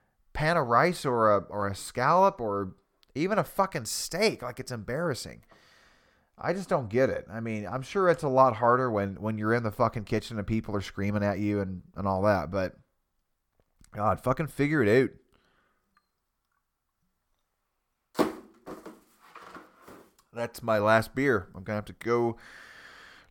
pan of rice or a or a scallop or even a fucking steak. Like it's embarrassing. I just don't get it. I mean, I'm sure it's a lot harder when when you're in the fucking kitchen and people are screaming at you and and all that, but God, fucking figure it out. That's my last beer. I'm gonna have to go